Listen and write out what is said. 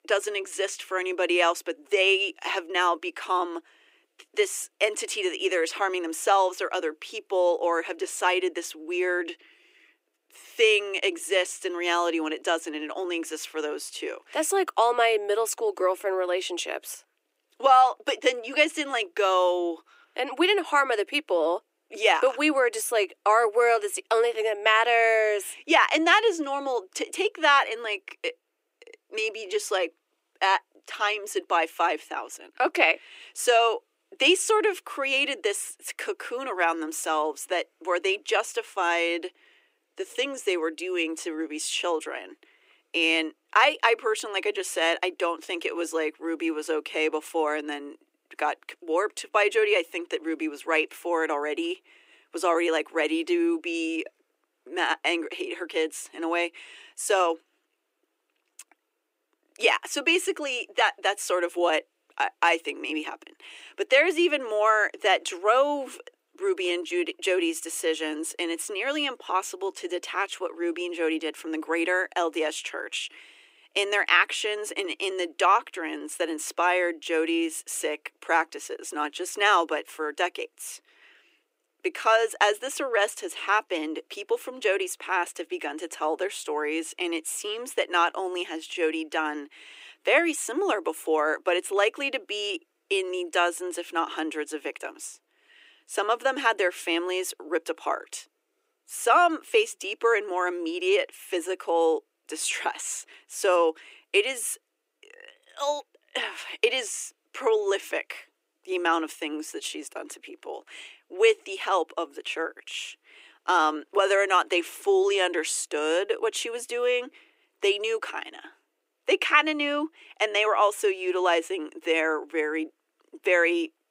doesn't exist for anybody else but they have now become this entity that either is harming themselves or other people or have decided this weird Thing exists in reality when it doesn't, and it only exists for those two. That's like all my middle school girlfriend relationships. Well, but then you guys didn't like go, and we didn't harm other people. Yeah, but we were just like our world is the only thing that matters. Yeah, and that is normal. To take that and like, maybe just like, at times, it by five thousand. Okay, so they sort of created this cocoon around themselves that where they justified. The things they were doing to Ruby's children, and I, I, personally, like I just said, I don't think it was like Ruby was okay before and then got warped by Jody. I think that Ruby was ripe for it already, was already like ready to be mad, angry, hate her kids in a way. So, yeah. So basically, that that's sort of what I, I think maybe happened. But there's even more that drove. Ruby and Judy, Jody's decisions, and it's nearly impossible to detach what Ruby and Jody did from the greater LDS church in their actions and in the doctrines that inspired Jody's sick practices, not just now, but for decades. Because as this arrest has happened, people from Jody's past have begun to tell their stories, and it seems that not only has Jody done very similar before, but it's likely to be in the dozens, if not hundreds, of victims. Some of them had their families ripped apart. Some faced deeper and more immediate physical distress. So it is, it is prolific the amount of things that she's done to people with the help of the church. Um, whether or not they fully understood what she was doing, they knew kind of. They kind of knew, and they were also utilizing their very, very.